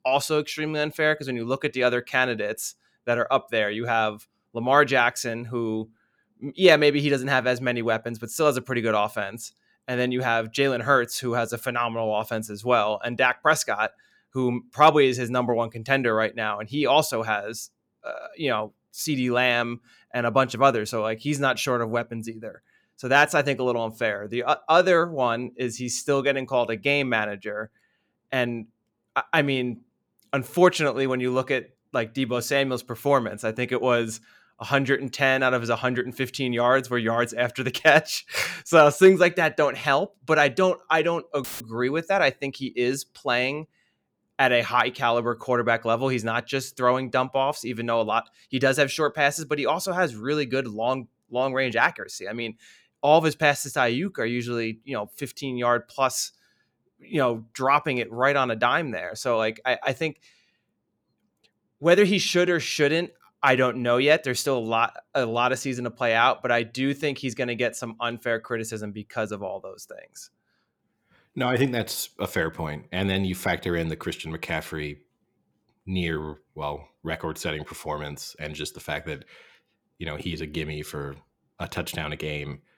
also extremely unfair because when you look at the other candidates that are up there you have lamar jackson who yeah maybe he doesn't have as many weapons but still has a pretty good offense and then you have Jalen Hurts, who has a phenomenal offense as well, and Dak Prescott, who probably is his number one contender right now, and he also has, uh, you know, C.D. Lamb and a bunch of others. So like he's not short of weapons either. So that's I think a little unfair. The other one is he's still getting called a game manager, and I mean, unfortunately, when you look at like Debo Samuel's performance, I think it was. 110 out of his 115 yards were yards after the catch. So things like that don't help. But I don't I don't agree with that. I think he is playing at a high caliber quarterback level. He's not just throwing dump offs, even though a lot he does have short passes, but he also has really good long long range accuracy. I mean, all of his passes to Ayuk are usually, you know, 15 yard plus, you know, dropping it right on a dime there. So like I, I think whether he should or shouldn't. I don't know yet. There's still a lot a lot of season to play out, but I do think he's gonna get some unfair criticism because of all those things. No, I think that's a fair point. And then you factor in the Christian McCaffrey near, well, record setting performance and just the fact that, you know, he's a gimme for a touchdown a game,